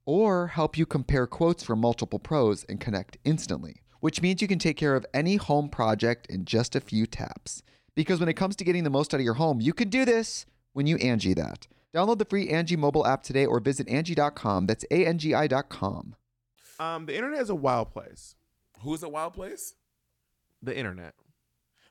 or help you compare quotes from multiple pros and connect instantly, which means you can take care of any home project in just a few taps. Because when it comes to getting the most out of your home, you can do this when you Angie that. Download the free Angie mobile app today, or visit Angie.com. That's A N G I.com. Um, the internet is a wild place. Who is a wild place? The internet.